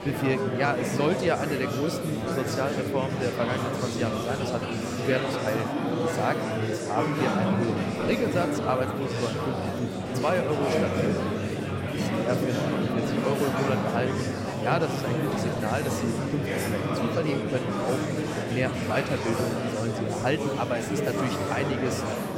bewirken. Ja, es sollte ja eine der größten Sozialreformen der vergangenen 20 Jahre sein. Das hat Hubertus Heil gesagt. Und jetzt haben wir einen höheren Regelsatz. Arbeitslose sollen künftig 502 Euro statt wie. Bisher 449 Euro im Monat erhalten. Ja, das ist ein gutes Signal, dass sie künftig mehr hinzuverdienen können. Auch mehr Weiterbildung sollen sie erhalten. Aber es ist natürlich einiges